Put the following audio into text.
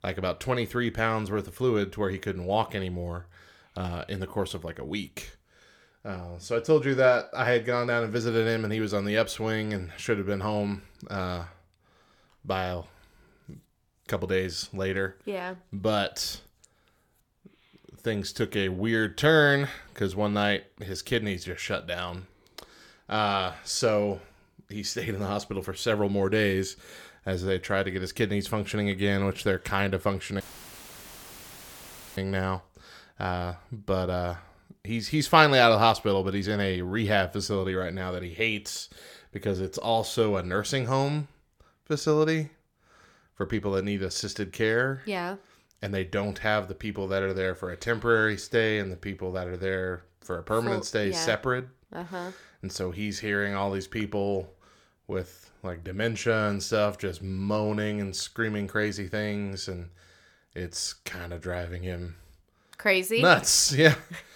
like about 23 pounds worth of fluid to where he couldn't walk anymore uh, in the course of like a week. Uh, so, I told you that I had gone down and visited him and he was on the upswing and should have been home uh, by a couple days later. Yeah. But things took a weird turn because one night his kidneys just shut down. Uh, so, he stayed in the hospital for several more days as they tried to get his kidneys functioning again, which they're kind of functioning now. Uh, but, uh, He's, he's finally out of the hospital, but he's in a rehab facility right now that he hates because it's also a nursing home facility for people that need assisted care. Yeah. And they don't have the people that are there for a temporary stay and the people that are there for a permanent so, stay yeah. separate. Uh-huh. And so he's hearing all these people with, like, dementia and stuff just moaning and screaming crazy things, and it's kind of driving him... Crazy. Nuts. Yeah.